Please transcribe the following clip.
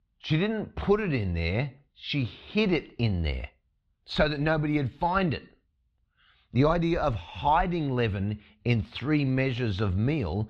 She didn't put it in there. She hid it in there, so that nobody had find it. The idea of hiding leaven in three measures of meal